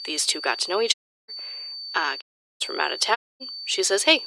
these two got to know each Uh, Carolyn's from out of town. She says, "Hey,